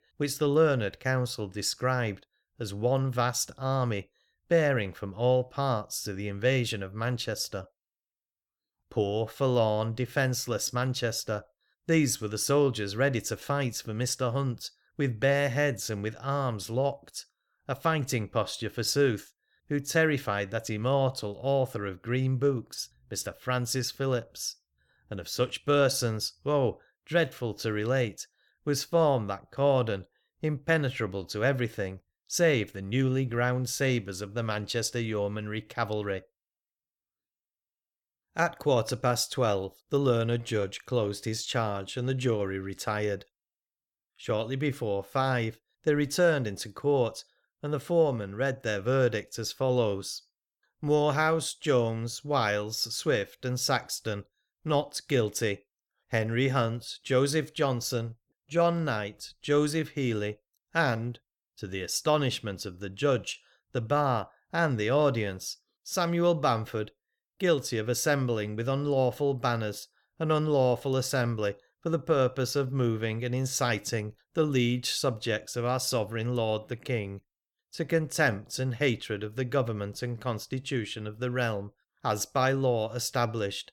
which the learned council described as one vast army bearing from all parts to the invasion of Manchester. Poor, forlorn, defenceless Manchester-these were the soldiers ready to fight for mr Hunt with bare heads and with arms locked-a fighting posture, forsooth, who terrified that immortal author of green books, mr Francis Phillips-and of such persons, oh! dreadful to relate, was formed that cordon impenetrable to everything save the newly ground sabres of the Manchester Yeomanry Cavalry. At quarter past twelve the learned judge closed his charge and the jury retired. Shortly before five they returned into court and the foreman read their verdict as follows:-Morehouse, Jones, Wiles, Swift, and Saxton, not guilty. Henry Hunt, Joseph Johnson, John Knight, Joseph Healy, and (to the astonishment of the judge, the bar, and the audience,) Samuel Bamford guilty of assembling with unlawful banners an unlawful assembly for the purpose of moving and inciting the liege subjects of our sovereign lord the King to contempt and hatred of the government and constitution of the realm as by law established